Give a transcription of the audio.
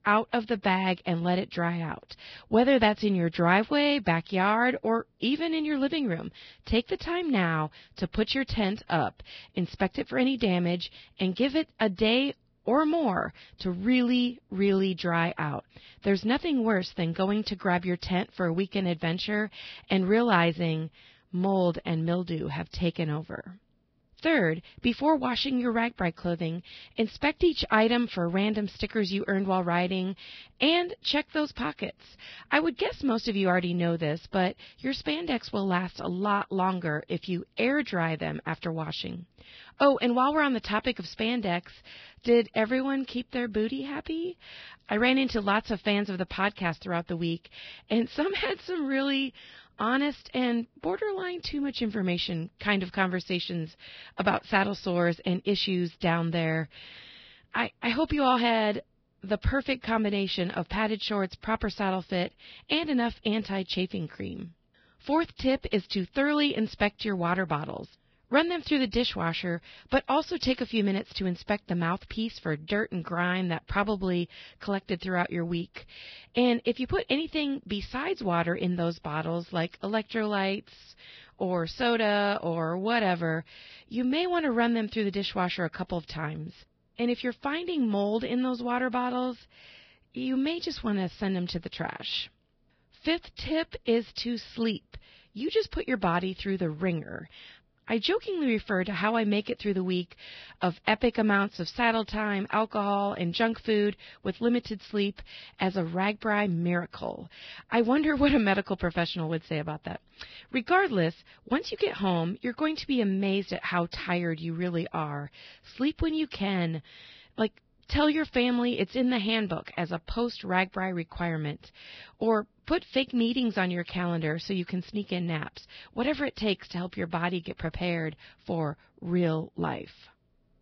out of the bag and let it dry out. Whether that's in your driveway, backyard, or even in your living room, take the time now to put your tent up, inspect it for any damage, and give it a day or more to really, really dry out. There's nothing worse than going to grab your tent for a weekend adventure and realizing mold and mildew have taken over. Third, before washing your Rag clothing, inspect each item for random stickers you earned while riding and check those pockets. I would guess most of you already know this, but your spandex will last a lot longer if you air dry them after washing. Oh, and while we're on the topic of spandex, did everyone keep their booty happy? I ran into lots of fans of the podcast throughout the week, and some had some really Honest and borderline too much information kind of conversations about saddle sores and issues down there. I, I hope you all had the perfect combination of padded shorts, proper saddle fit, and enough anti chafing cream. Fourth tip is to thoroughly inspect your water bottles. Run them through the dishwasher, but also take a few minutes to inspect the mouthpiece for dirt and grime that probably collected throughout your week. And if you put anything besides water in those bottles, like electrolytes or soda or whatever, you may want to run them through the dishwasher a couple of times. And if you're finding mold in those water bottles, you may just want to send them to the trash. Fifth tip is to sleep. You just put your body through the wringer. I jokingly refer to how I make it through the week of epic amounts of saddle time, alcohol, and junk food with limited sleep as a ragbri miracle. I wonder what a medical professional would say about that. Regardless, once you get home, you're going to be amazed at how tired you really are. Sleep when you can. Like tell your family it's in the handbook as a post ragbri requirement. Or Put fake meetings on your calendar so you can sneak in naps. Whatever it takes to help your body get prepared for real life.